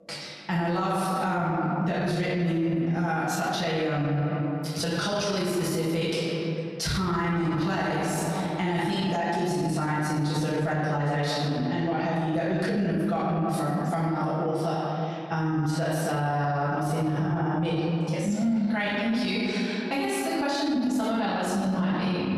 And I love um, that it was written in uh, such a um, sort of culturally specific time and place. And I think that gives insights into sort of radicalization and what have you that we couldn't have gotten from, from another author. Um, so that's uh, Mosin Hamid yes mm, great thank you i guess the question for some of our listeners might be